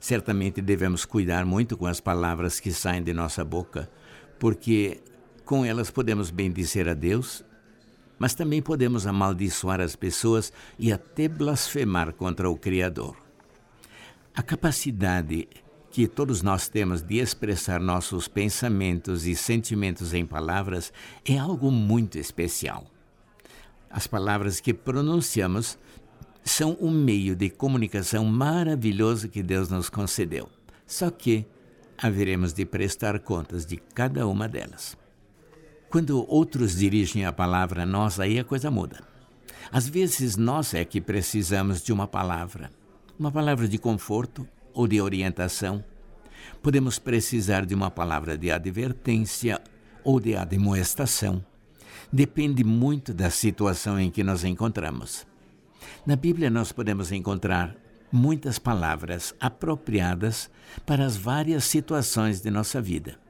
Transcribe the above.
certamente devemos cuidar muito com as palavras que saem de nossa boca porque com elas podemos bendizer a Deus mas também podemos amaldiçoar as pessoas e até blasfemar contra o Criador a capacidade que todos nós temos de expressar nossos pensamentos e sentimentos em palavras é algo muito especial. As palavras que pronunciamos são um meio de comunicação maravilhoso que Deus nos concedeu, só que haveremos de prestar contas de cada uma delas. Quando outros dirigem a palavra a nós, aí a coisa muda. Às vezes, nós é que precisamos de uma palavra, uma palavra de conforto ou de orientação, podemos precisar de uma palavra de advertência ou de admoestação. Depende muito da situação em que NÓS encontramos. Na Bíblia nós podemos encontrar muitas palavras apropriadas para as várias situações de nossa vida.